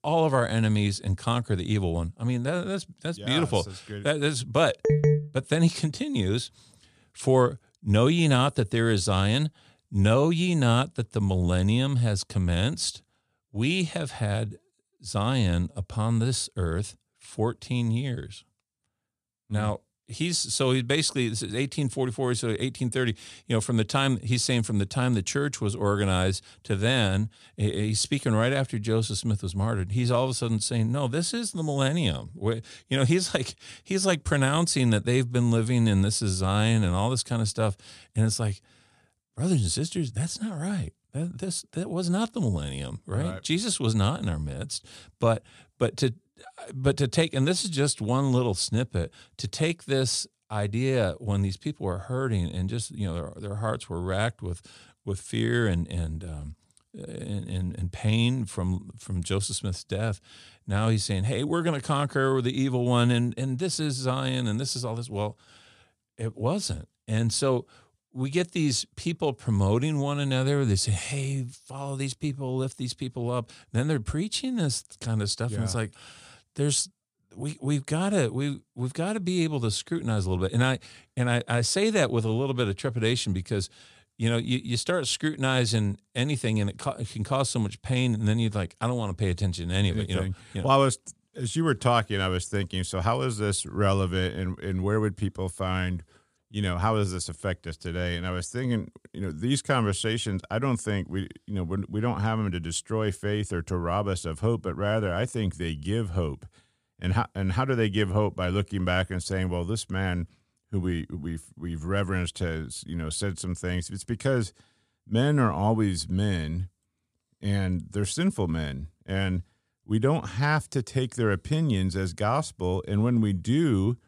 all of our enemies and conquer the evil one. I mean, that, that's that's yeah, beautiful. That's that is, but, but then he continues: "For know ye not that there is Zion." Know ye not that the millennium has commenced? We have had Zion upon this earth fourteen years. Now he's so he basically this is eighteen forty four, so eighteen thirty. You know, from the time he's saying from the time the church was organized to then he's speaking right after Joseph Smith was martyred. He's all of a sudden saying, "No, this is the millennium." You know, he's like he's like pronouncing that they've been living in this is Zion and all this kind of stuff, and it's like. Brothers and sisters, that's not right. That, this that was not the millennium, right? right? Jesus was not in our midst. But but to but to take and this is just one little snippet to take this idea when these people were hurting and just you know their, their hearts were racked with with fear and and, um, and and and pain from from Joseph Smith's death. Now he's saying, hey, we're going to conquer the evil one, and and this is Zion, and this is all this. Well, it wasn't, and so. We get these people promoting one another. They say, "Hey, follow these people, lift these people up." And then they're preaching this kind of stuff, yeah. and it's like, "There's we we've got to we we've got to be able to scrutinize a little bit." And I and I, I say that with a little bit of trepidation because, you know, you, you start scrutinizing anything and it, co- it can cause so much pain. And then you're like, "I don't want to pay attention to any of anything. it." You know. Well, you know. I was as you were talking, I was thinking. So, how is this relevant, and, and where would people find? You know how does this affect us today? And I was thinking, you know, these conversations. I don't think we, you know, we don't have them to destroy faith or to rob us of hope, but rather I think they give hope. And how and how do they give hope by looking back and saying, "Well, this man who we we we've, we've reverenced has, you know, said some things." It's because men are always men, and they're sinful men, and we don't have to take their opinions as gospel. And when we do,